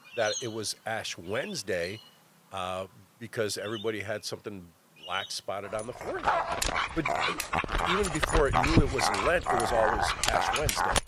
that it was Ash Wednesday uh, because everybody had something black spotted on the forehead. But uh, even before it knew it was Lent, it was always Ash Wednesday.